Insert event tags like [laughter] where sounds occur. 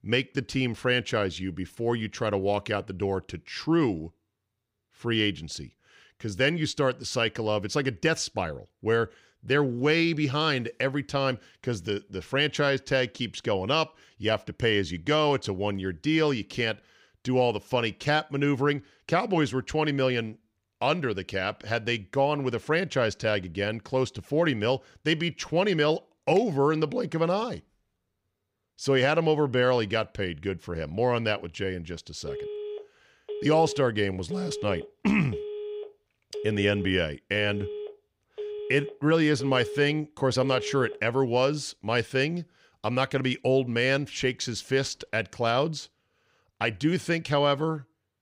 make the team franchise you before you try to walk out the door to true free agency, because then you start the cycle of it's like a death spiral where they're way behind every time because the the franchise tag keeps going up. You have to pay as you go. It's a one year deal. You can't. Do all the funny cap maneuvering? Cowboys were twenty million under the cap. Had they gone with a franchise tag again, close to forty mil, they'd be twenty mil over in the blink of an eye. So he had him over barely. Got paid good for him. More on that with Jay in just a second. The All Star Game was last night [clears throat] in the NBA, and it really isn't my thing. Of course, I'm not sure it ever was my thing. I'm not going to be old man shakes his fist at clouds. I do think, however,